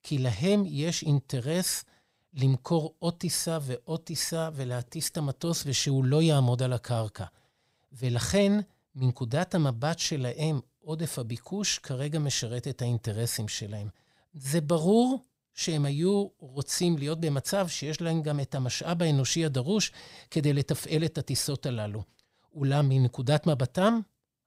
כי להם יש אינטרס... למכור עוד טיסה ועוד טיסה ולהטיס את המטוס ושהוא לא יעמוד על הקרקע. ולכן, מנקודת המבט שלהם, עודף הביקוש כרגע משרת את האינטרסים שלהם. זה ברור שהם היו רוצים להיות במצב שיש להם גם את המשאב האנושי הדרוש כדי לתפעל את הטיסות הללו. אולם, מנקודת מבטם,